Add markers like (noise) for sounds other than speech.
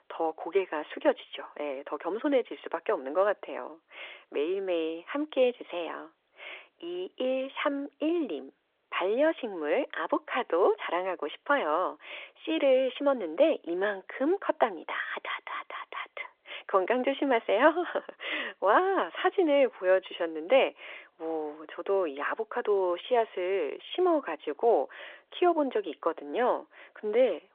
더 고개가 숙여지죠. 예, 네, 더 겸손해질 수밖에 없는 것 같아요. 매일매일 함께 해주세요. 2131님, 반려식물 아보카도 자랑하고 싶어요. 씨를 심었는데 이만큼 컸답니다. 하트아트아트아트 건강 조심하세요. (laughs) 와, 사진을 보여 주셨는데 뭐 저도 이 아보카도 씨앗을 심어 가지고 키워 본 적이 있거든요. 근데